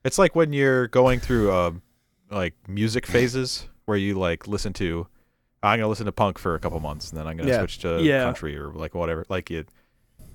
it's like when you're going through um like music phases where you like listen to I'm gonna listen to punk for a couple months, and then I'm gonna yeah. switch to yeah. country or like whatever. Like it,